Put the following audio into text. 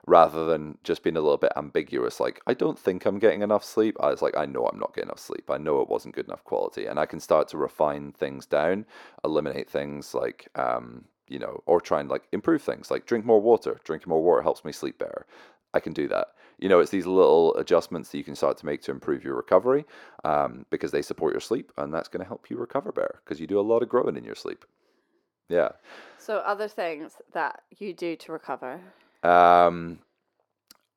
rather than just being a little bit ambiguous, like, I don't think I'm getting enough sleep. I was like, I know I'm not getting enough sleep. I know it wasn't good enough quality. And I can start to refine things down, eliminate things like, um, you know, or try and like improve things like drink more water. Drinking more water helps me sleep better. I can do that. You know, it's these little adjustments that you can start to make to improve your recovery um, because they support your sleep. And that's going to help you recover better because you do a lot of growing in your sleep yeah so other things that you do to recover um